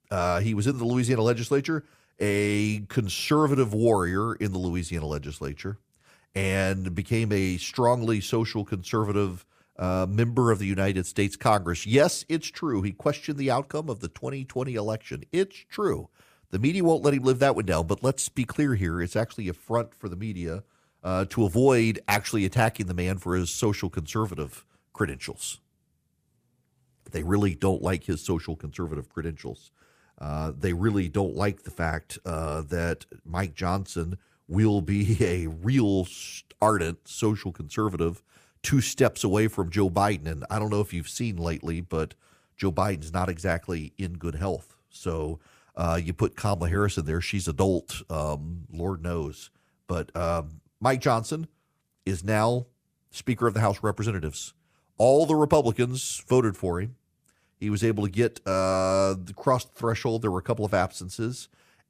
Uh, he was in the Louisiana legislature, a conservative warrior in the Louisiana legislature, and became a strongly social conservative uh, member of the United States Congress. Yes, it's true. He questioned the outcome of the 2020 election. It's true. The media won't let him live that one down. But let's be clear here it's actually a front for the media uh, to avoid actually attacking the man for his social conservative credentials. They really don't like his social conservative credentials. Uh, they really don't like the fact uh, that Mike Johnson will be a real ardent social conservative two steps away from Joe Biden. And I don't know if you've seen lately, but Joe Biden's not exactly in good health. So uh, you put Kamala Harris in there, she's adult. Um, Lord knows. But um, Mike Johnson is now Speaker of the House of Representatives. All the Republicans voted for him. He was able to get across uh, the cross threshold. There were a couple of absences.